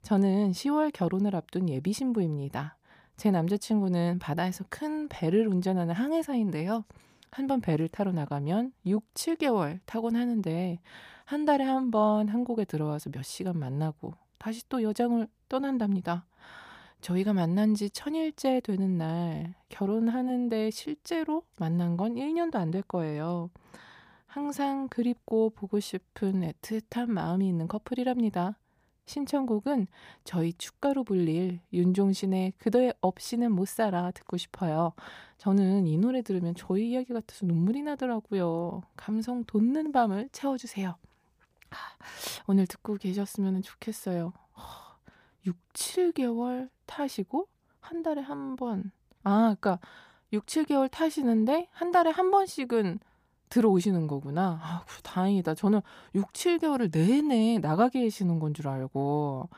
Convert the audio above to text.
저는 10월 결혼을 앞둔 예비 신부입니다. 제 남자친구는 바다에서 큰 배를 운전하는 항해사인데요. 한번 배를 타러 나가면 6, 7개월 타곤 하는데 한 달에 한번 한국에 들어와서 몇 시간 만나고 다시 또 여장을 떠난답니다. 저희가 만난 지 천일째 되는 날 결혼하는데 실제로 만난 건 1년도 안될 거예요. 항상 그립고 보고 싶은 애틋한 마음이 있는 커플이랍니다. 신청곡은 저희 축가로 불릴 윤종신의 그대 없이는 못살아 듣고 싶어요. 저는 이 노래 들으면 저희 이야기 같아서 눈물이 나더라고요. 감성 돋는 밤을 채워주세요. 오늘 듣고 계셨으면 좋겠어요. 6, 7개월 타시고 한 달에 한번아 그러니까 6, 7개월 타시는데 한 달에 한 번씩은 들어오시는 거구나. 아, 다행이다. 저는 6, 7개월을 내내 나가 계시는 건줄 알고,